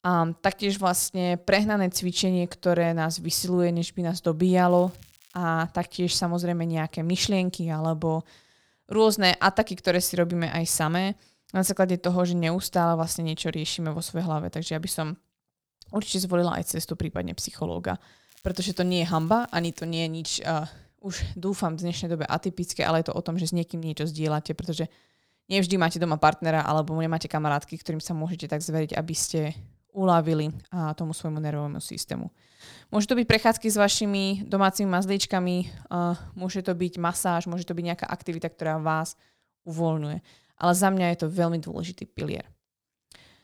A taktiež vlastne prehnané cvičenie, ktoré nás vysiluje, než by nás dobíjalo. A taktiež samozrejme nejaké myšlienky alebo rôzne ataky, ktoré si robíme aj samé. Na základe toho, že neustále vlastne niečo riešime vo svojej hlave. Takže ja by som určite zvolila aj cestu, prípadne psychológa. Pretože to nie je hamba, ani to nie je nič, uh, už dúfam, v dnešnej dobe atypické, ale je to o tom, že s niekým niečo sdielate, pretože nevždy máte doma partnera alebo nemáte kamarátky, ktorým sa môžete tak zveriť, aby ste ulavili uh, tomu svojmu nervovému systému. Môže to byť prechádzky s vašimi domácimi mazličkami, uh, môže to byť masáž, môže to byť nejaká aktivita, ktorá vás uvoľňuje. Ale za mňa je to veľmi dôležitý pilier.